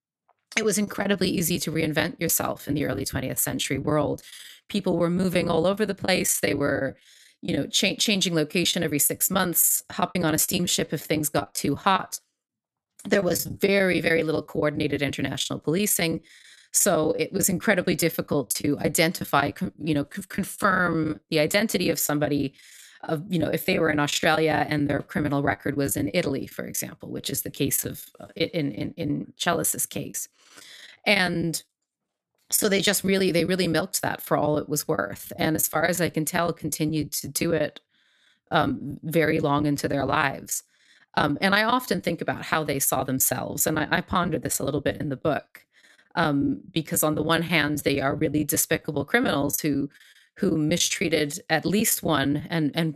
it was incredibly easy to reinvent yourself in the early twentieth century world. People were moving all over the place. They were you know cha- changing location every 6 months hopping on a steamship if things got too hot there was very very little coordinated international policing so it was incredibly difficult to identify com- you know co- confirm the identity of somebody of uh, you know if they were in Australia and their criminal record was in Italy for example which is the case of uh, in in in Chalice's case and so they just really they really milked that for all it was worth, and as far as I can tell, continued to do it um, very long into their lives. Um, and I often think about how they saw themselves, and I, I ponder this a little bit in the book um, because, on the one hand, they are really despicable criminals who who mistreated at least one and and